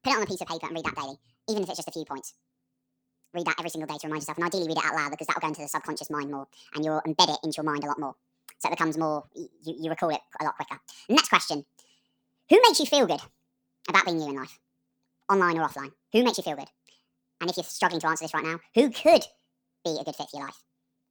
put it on a piece of paper and read that daily even if it's just a few points read that every single day to remind yourself and ideally read it out loud because that will go into the subconscious mind more and you'll embed it into your mind a lot more so it becomes more you you recall it a lot quicker next question who makes you feel good about being you in life online or offline? Who makes you feel good? And if you're struggling to answer this right now, who could be a good fit for your life?